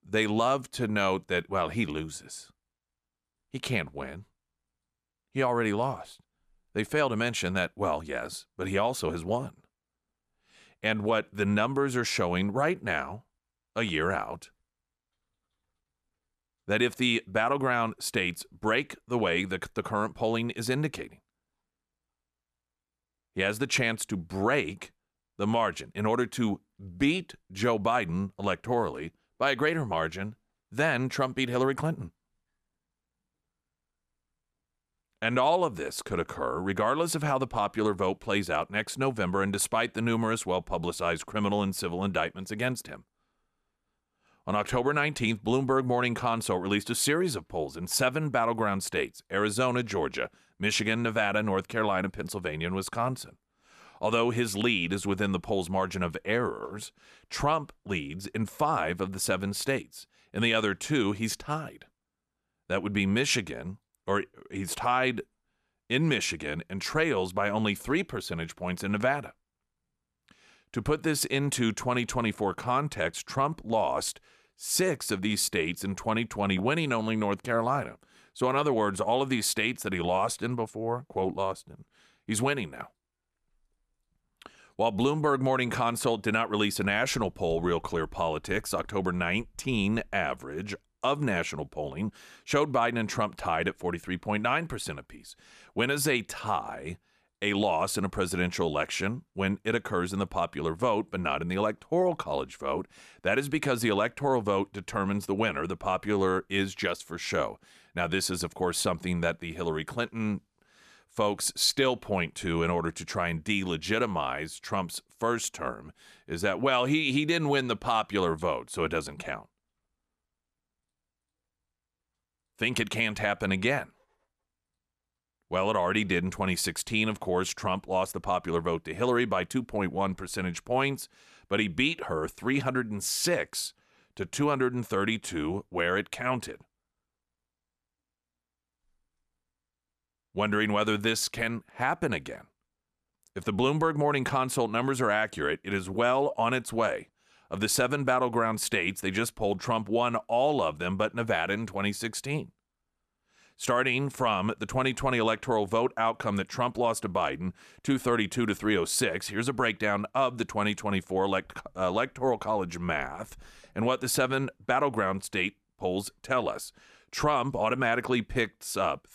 they love to note that well he loses he can't win he already lost they fail to mention that well yes but he also has won and what the numbers are showing right now a year out that if the battleground states break the way that the current polling is indicating he has the chance to break the margin in order to beat Joe Biden electorally by a greater margin than Trump beat Hillary Clinton. And all of this could occur regardless of how the popular vote plays out next November and despite the numerous well publicized criminal and civil indictments against him. On October 19th, Bloomberg Morning Consult released a series of polls in seven battleground states Arizona, Georgia, Michigan, Nevada, North Carolina, Pennsylvania, and Wisconsin. Although his lead is within the poll's margin of errors, Trump leads in five of the seven states. In the other two, he's tied. That would be Michigan, or he's tied in Michigan and trails by only three percentage points in Nevada. To put this into 2024 context, Trump lost six of these states in 2020, winning only North Carolina. So, in other words, all of these states that he lost in before, quote, lost in, he's winning now. While Bloomberg Morning Consult did not release a national poll, Real Clear Politics, October 19 average of national polling showed Biden and Trump tied at 43.9% apiece. When is a tie? a loss in a presidential election when it occurs in the popular vote but not in the electoral college vote that is because the electoral vote determines the winner the popular is just for show now this is of course something that the hillary clinton folks still point to in order to try and delegitimize trump's first term is that well he, he didn't win the popular vote so it doesn't count think it can't happen again well, it already did in 2016, of course. Trump lost the popular vote to Hillary by 2.1 percentage points, but he beat her 306 to 232, where it counted. Wondering whether this can happen again? If the Bloomberg Morning Consult numbers are accurate, it is well on its way. Of the seven battleground states they just polled, Trump won all of them but Nevada in 2016. Starting from the 2020 electoral vote outcome that Trump lost to Biden, 232 to 306, here's a breakdown of the 2024 Electoral College math and what the seven battleground state polls tell us. Trump automatically picks up